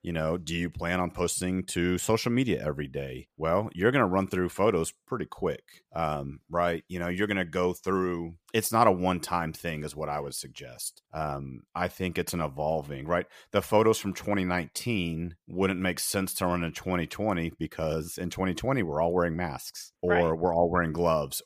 you know do you plan on posting to social media every day well you're gonna run through photos pretty quick um, right you know you're gonna go through it's not a one-time thing is what i would suggest um, i think it's an evolving right the photos from 2019 wouldn't make sense to run in 2020 because in 2020 we're all wearing masks or right. we're all wearing gloves